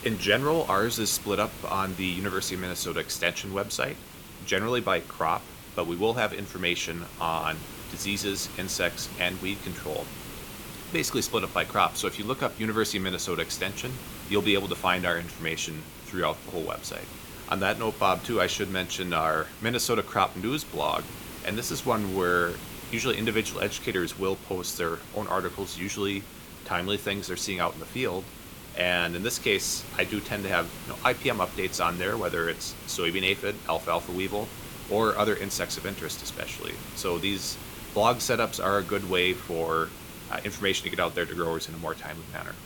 In general, ours is split up on the University of Minnesota Extension website, generally by crop, but we will have information on Diseases, insects, and weed control, basically split up by crop. So if you look up University of Minnesota Extension, you'll be able to find our information throughout the whole website. On that note, Bob, too, I should mention our Minnesota Crop News blog. And this is one where usually individual educators will post their own articles, usually timely things they're seeing out in the field. And in this case, I do tend to have you know, IPM updates on there, whether it's soybean aphid, alfalfa weevil, or other insects of interest, especially. So these. Blog setups are a good way for uh, information to get out there to growers in a more timely manner.